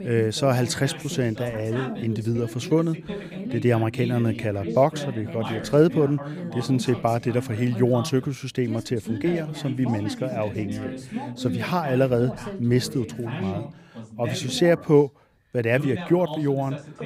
så er 50 procent af alle individer forsvundet. Det er det, amerikanerne kalder boks, og vi kan godt lide at træde på den. Det er sådan set bare det, der får hele jordens økosystemer til at fungere, som vi mennesker er afhængige af. Så vi har allerede mistet utrolig meget. Og hvis vi ser på, hvad det er, vi har gjort ved jorden,